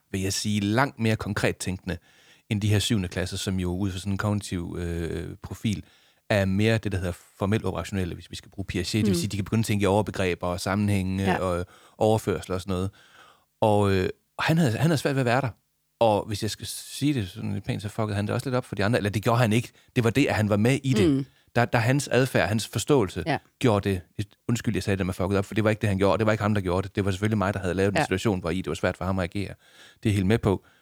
vil jeg sige, langt mere konkret tænkende end de her syvende klasser, som jo ud fra sådan en kognitiv øh, profil er mere det, der hedder formelt operationelle, hvis vi skal bruge piaget. Mm. Det vil sige, at de kan begynde at tænke i overbegreber og sammenhænge ja. og overførsel og sådan noget. Og, øh, og han havde han havde svært ved at være der. Og hvis jeg skal sige det sådan lidt pænt, så fuckede han det også lidt op for de andre. Eller det gjorde han ikke. Det var det, at han var med i det. Mm. Da, da hans adfærd, hans forståelse ja. gjorde det, undskyld, jeg sagde det med folket op for det var ikke det, han gjorde, det var ikke ham, der gjorde det. Det var selvfølgelig mig, der havde lavet den ja. situation, hvor I, det var svært for ham at reagere det er helt med på.